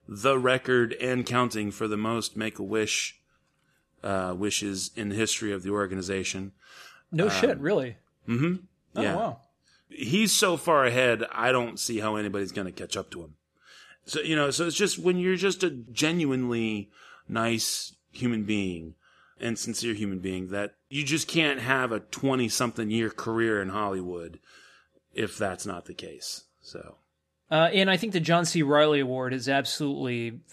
the record and counting for the most make a wish, uh, wishes in the history of the organization. No um, shit, really. Mm hmm. Oh, yeah. wow. He's so far ahead. I don't see how anybody's going to catch up to him. So, you know, so it's just when you're just a genuinely nice human being. And sincere human being that you just can't have a twenty something year career in Hollywood if that's not the case, so uh and I think the John C. Riley award is absolutely